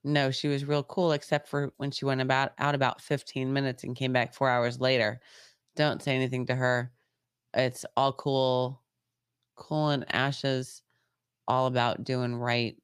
No, she was real cool, except for when she went about out about 15 minutes and came back four hours later. Don't say anything to her. It's all cool. Cool and ashes, all about doing right